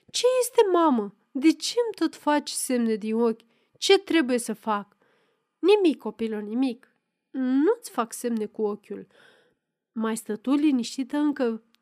Ce este, mamă? De ce îmi tot faci semne din ochi? Ce trebuie să fac?" Nimic, copilul, nimic. Nu-ți fac semne cu ochiul." Mai stătul liniștită încă